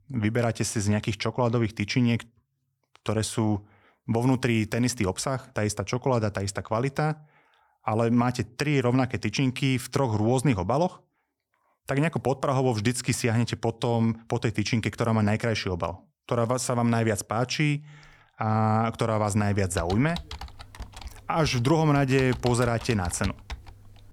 vyberáte si z nejakých čokoládových tyčiniek, ktoré sú vo vnútri ten istý obsah, tá istá čokoláda, tá istá kvalita, ale máte tri rovnaké tyčinky v troch rôznych obaloch, tak nejako podprahovo vždycky siahnete potom po tej tyčinke, ktorá má najkrajší obal ktorá sa vám najviac páči a ktorá vás najviac zaujme, až v druhom rade pozeráte na cenu.